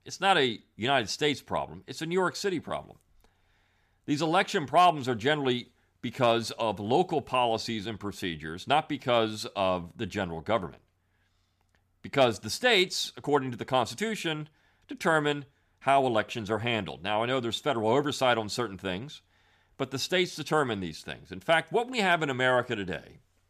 It's not a United States problem, it's a New York City problem these election problems are generally because of local policies and procedures, not because of the general government. because the states, according to the constitution, determine how elections are handled. now, i know there's federal oversight on certain things, but the states determine these things. in fact, what we have in america today,